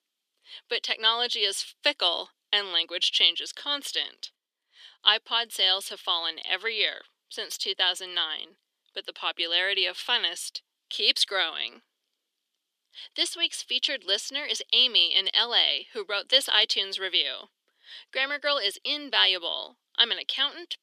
But technology is fickle and language change is constant. iPod sales have fallen every year since 2009, but the popularity of funnest keeps growing. This week's featured listener is Amy in LA, who wrote this iTunes review Grammar Girl is invaluable. I'm an accountant,